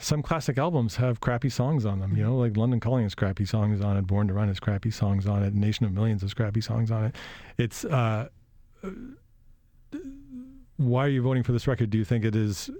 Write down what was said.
some classic albums have crappy songs on them. You know, like London Calling has crappy songs on it, Born to Run has crappy songs on it, Nation of Millions has crappy songs on it. It's uh why are you voting for this record? Do you think it is?